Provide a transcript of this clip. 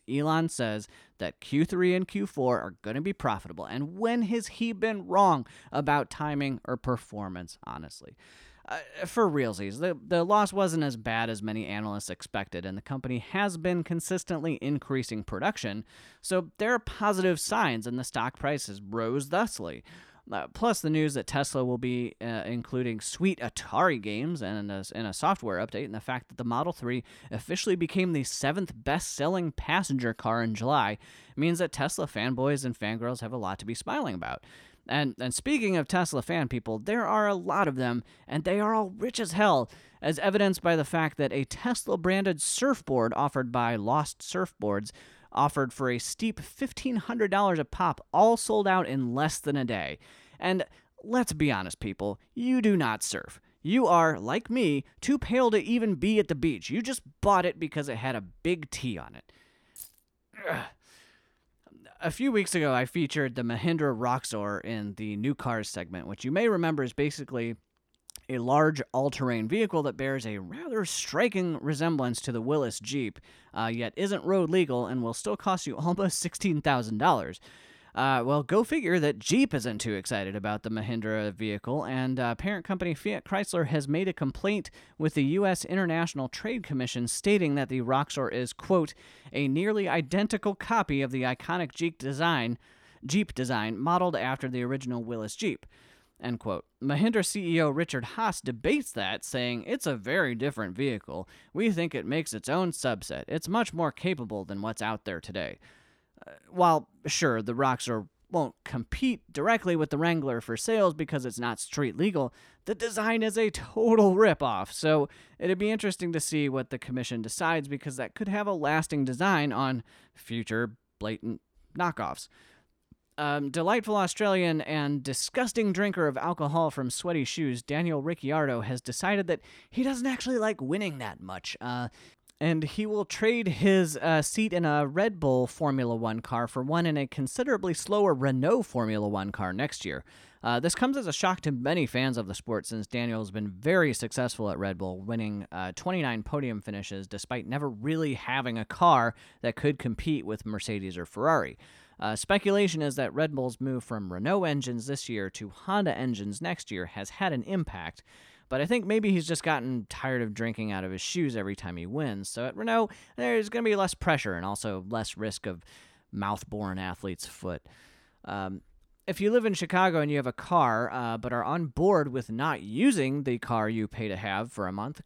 Elon says that Q3 and Q4 are going to be profitable. And when has he been wrong about timing or performance, honestly? Uh, for realsies, the, the loss wasn't as bad as many analysts expected, and the company has been consistently increasing production, so there are positive signs, and the stock prices rose thusly. Uh, plus, the news that Tesla will be uh, including sweet Atari games in a, a software update, and the fact that the Model 3 officially became the seventh best selling passenger car in July means that Tesla fanboys and fangirls have a lot to be smiling about. And, and speaking of tesla fan people there are a lot of them and they are all rich as hell as evidenced by the fact that a tesla branded surfboard offered by lost surfboards offered for a steep $1500 a pop all sold out in less than a day and let's be honest people you do not surf you are like me too pale to even be at the beach you just bought it because it had a big t on it Ugh. A few weeks ago, I featured the Mahindra Roxor in the new cars segment, which you may remember is basically a large all terrain vehicle that bears a rather striking resemblance to the Willis Jeep, uh, yet isn't road legal and will still cost you almost $16,000. Uh, well, go figure that Jeep isn't too excited about the Mahindra vehicle, and uh, parent company Fiat Chrysler has made a complaint with the U.S. International Trade Commission, stating that the Roxor is quote a nearly identical copy of the iconic Jeep design, Jeep design modeled after the original Willis Jeep. End quote. Mahindra CEO Richard Haas debates that, saying it's a very different vehicle. We think it makes its own subset. It's much more capable than what's out there today. While, sure, the Rocks are, won't compete directly with the Wrangler for sales because it's not street legal, the design is a total ripoff, so it'd be interesting to see what the commission decides because that could have a lasting design on future blatant knockoffs. Um, delightful Australian and disgusting drinker of alcohol from sweaty shoes, Daniel Ricciardo, has decided that he doesn't actually like winning that much, uh... And he will trade his uh, seat in a Red Bull Formula One car for one in a considerably slower Renault Formula One car next year. Uh, this comes as a shock to many fans of the sport since Daniel's been very successful at Red Bull, winning uh, 29 podium finishes despite never really having a car that could compete with Mercedes or Ferrari. Uh, speculation is that Red Bull's move from Renault engines this year to Honda engines next year has had an impact. But I think maybe he's just gotten tired of drinking out of his shoes every time he wins. So at Renault, there's going to be less pressure and also less risk of mouth-boring athlete's foot, um, if you live in Chicago and you have a car uh, but are on board with not using the car you pay to have for a month,